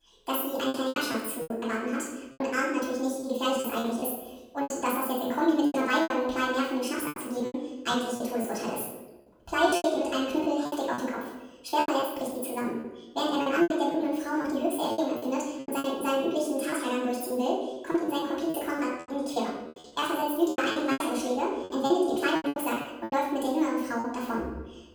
dass sie eine kleine Erbschaft zu erwarten hat und ahnt natürlich nicht, wie gefährlich das eigentlich ist und dass das jetzt in Kombi mit ihrer Weigerung, Pleil mehr von dem Schnaps abzugeben, eigentlich ihr Todesurteil ist. Pleil schlägt ihr mit einem Knüppel heftig auf den Kopf. Schwer verletzt bricht sie zusammen. Während er beim Anblick der blutenden Frau noch die höchste Erregung empfindet und seine, seinen üblichen Tathergang durchziehen will, kommt ihm sein Komplize Konrad in die Quere. Er versetzt Lydia einige weitere Schläge, entwendet ihr Kleidung und Rucksack und läuft mit der jüngeren Frau davon.